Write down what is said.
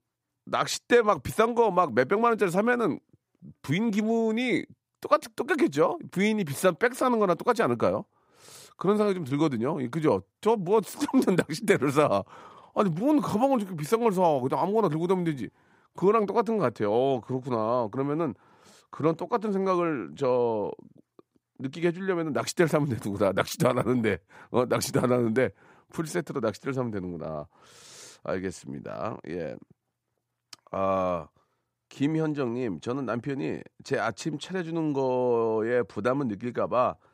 낚시대 막 비싼 거막 몇백만 원짜리 사면은 부인 기분이 똑같 똑같겠죠. 부인이 비싼 백 사는 거나 똑같지 않을까요? 그런 생각이 좀 들거든요. 그죠? 저뭐 진짜 낚싯대를 사. 아니 뭐 가방을 줄게 비싼 걸 사. 아무거나 들고 다면 되지. 그거랑 똑같은 거같아요 어, 그렇구나. 그러면은 그런 똑같은 생각을 저 느끼게 해주려면 낚싯대를 사면 되는 구나 낚싯대 안 하는데. 어, 낚싯대 안 하는데 풀 세트로 낚싯대를 사면 되는구나. 알겠습니다. 예. 아 김현정 님, 저는 남편이 제 아침 차려주는 거에 부담은 느낄까 봐